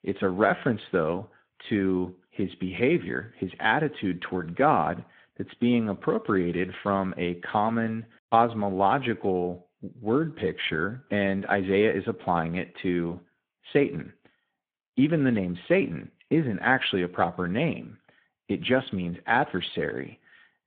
it's a reference though to his behavior his attitude toward god that's being appropriated from a common cosmological word picture and Isaiah is applying it to Satan even the name Satan isn't actually a proper name it just means adversary